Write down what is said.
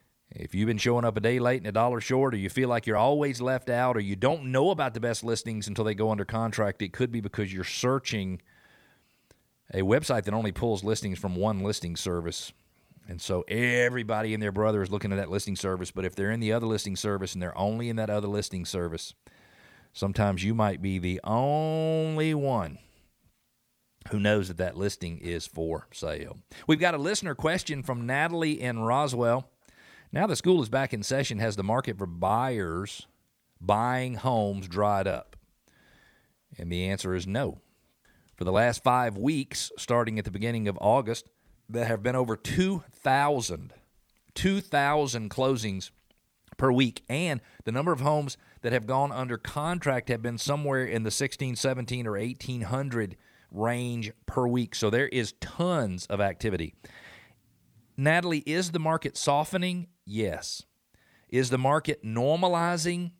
If you've been showing up a day late and a dollar short, or you feel like you're always left out, or you don't know about the best listings until they go under contract, it could be because you're searching a website that only pulls listings from one listing service. And so everybody and their brother is looking at that listing service. But if they're in the other listing service and they're only in that other listing service, sometimes you might be the only one who knows that that listing is for sale. We've got a listener question from Natalie in Roswell. Now the school is back in session. Has the market for buyers buying homes dried up? And the answer is no. For the last five weeks, starting at the beginning of August. There have been over 2,000, closings per week, and the number of homes that have gone under contract have been somewhere in the 16,17 or 1,800 range per week. So there is tons of activity. Natalie, is the market softening? Yes. Is the market normalizing?